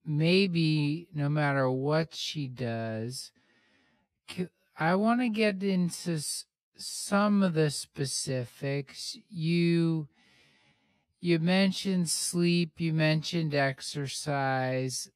maybe no matter what she does i want to get into some of the specifics you you mentioned sleep you mentioned exercise